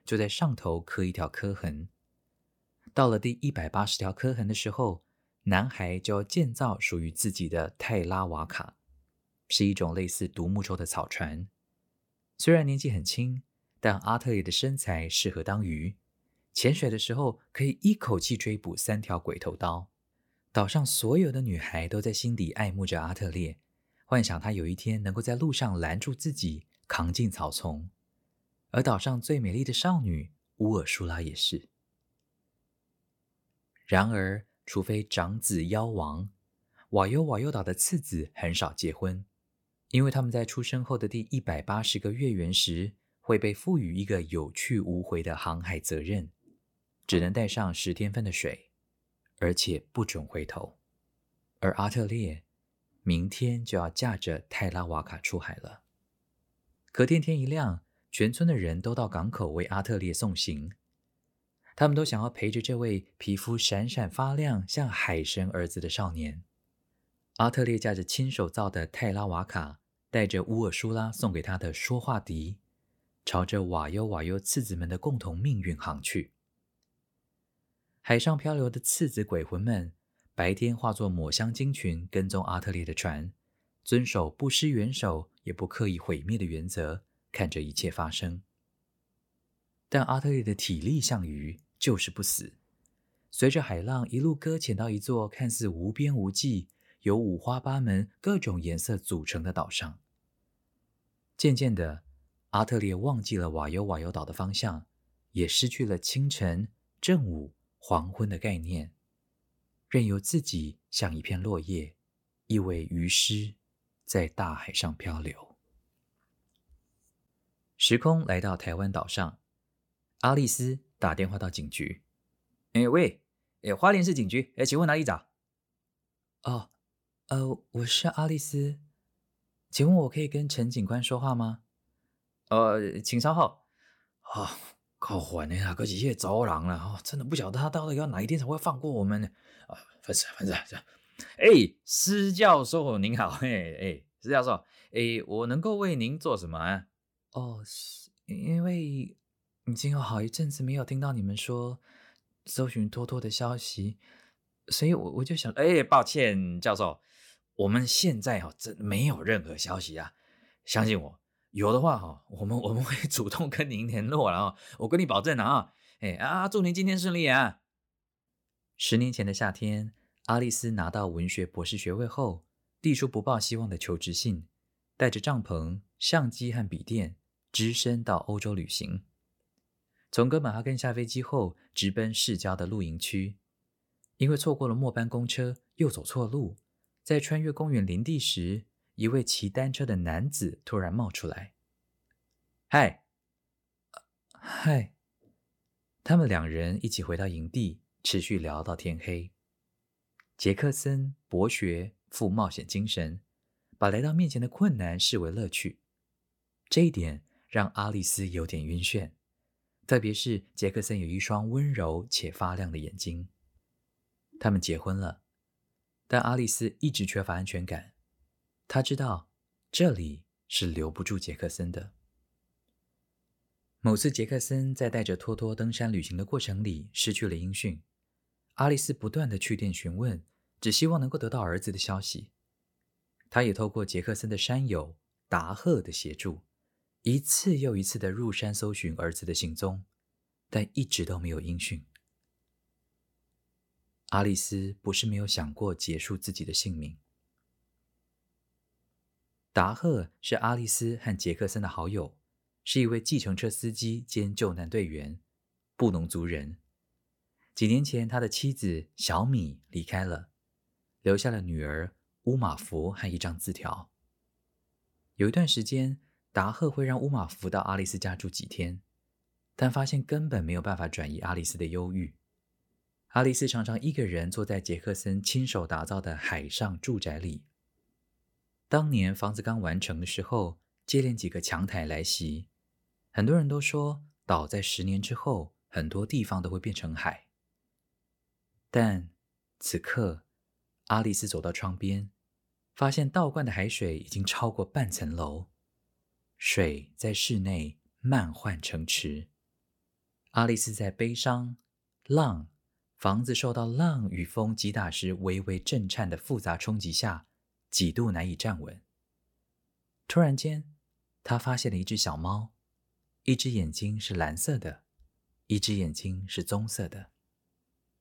就在上头刻一条刻痕。到了第一百八十条刻痕的时候，男孩就要建造属于自己的泰拉瓦卡，是一种类似独木舟的草船。虽然年纪很轻，但阿特烈的身材适合当鱼。潜水的时候可以一口气追捕三条鬼头刀。岛上所有的女孩都在心底爱慕着阿特烈，幻想他有一天能够在路上拦住自己。扛进草丛，而岛上最美丽的少女乌尔舒拉也是。然而，除非长子妖王瓦尤瓦尤岛的次子很少结婚，因为他们在出生后的第一百八十个月圆时会被赋予一个有去无回的航海责任，只能带上十天份的水，而且不准回头。而阿特烈明天就要驾着泰拉瓦卡出海了。隔天天一亮，全村的人都到港口为阿特烈送行。他们都想要陪着这位皮肤闪闪发亮、像海神儿子的少年。阿特烈驾着亲手造的泰拉瓦卡，带着乌尔舒拉送给他的说话笛，朝着瓦尤瓦尤次子们的共同命运航去。海上漂流的次子鬼魂们，白天化作抹香鲸群，跟踪阿特烈的船。遵守不失元首也不刻意毁灭的原则，看着一切发生。但阿特烈的体力像鱼，就是不死。随着海浪一路搁浅到一座看似无边无际、由五花八门各种颜色组成的岛上，渐渐的，阿特烈忘记了瓦尤瓦尤岛的方向，也失去了清晨、正午、黄昏的概念，任由自己像一片落叶，意味鱼尸。在大海上漂流，时空来到台湾岛上，阿丽斯打电话到警局。哎喂，哎，花莲市警局，哎，请问哪里找？哦，呃，我是阿丽斯，请问我可以跟陈警官说话吗？呃，请稍后。哦、啊，靠，完了，这几天遭狼了啊！真的不晓得他到底要哪一天才会放过我们呢？啊、哦，分死，分死，分死哎，施教授您好，诶哎，施教授，哎，我能够为您做什么啊？哦，是，因为已经有好一阵子没有听到你们说搜寻多多的消息，所以我我就想，哎，抱歉，教授，我们现在哦，这没有任何消息啊。相信我，有的话哈、哦，我们我们会主动跟您联络，然后我跟你保证啊，哎啊，祝您今天顺利啊！十年前的夏天。阿丽丝拿到文学博士学位后，递出不抱希望的求职信，带着帐篷、相机和笔电，只身到欧洲旅行。从哥本哈根下飞机后，直奔市郊的露营区。因为错过了末班公车，又走错路，在穿越公园林地时，一位骑单车的男子突然冒出来：“嗨，啊、嗨！”他们两人一起回到营地，持续聊到天黑。杰克森博学，富冒险精神，把来到面前的困难视为乐趣。这一点让阿丽丝有点晕眩，特别是杰克森有一双温柔且发亮的眼睛。他们结婚了，但阿丽丝一直缺乏安全感。她知道这里是留不住杰克森的。某次，杰克森在带着托托登山旅行的过程里失去了音讯。阿丽斯不断的去电询问，只希望能够得到儿子的消息。他也透过杰克森的山友达赫的协助，一次又一次的入山搜寻儿子的行踪，但一直都没有音讯。阿丽斯不是没有想过结束自己的性命。达赫是阿丽斯和杰克森的好友，是一位计程车司机兼救难队员，布农族人。几年前，他的妻子小米离开了，留下了女儿乌马福和一张字条。有一段时间，达赫会让乌马福到阿丽丝家住几天，但发现根本没有办法转移阿丽丝的忧郁。阿丽丝常常一个人坐在杰克森亲手打造的海上住宅里。当年房子刚完成的时候，接连几个强台来袭，很多人都说岛在十年之后很多地方都会变成海。但此刻，阿丽丝走到窗边，发现倒灌的海水已经超过半层楼，水在室内漫换成池。阿丽丝在悲伤，浪，房子受到浪与风击大时微微震颤的复杂冲击下，几度难以站稳。突然间，她发现了一只小猫，一只眼睛是蓝色的，一只眼睛是棕色的。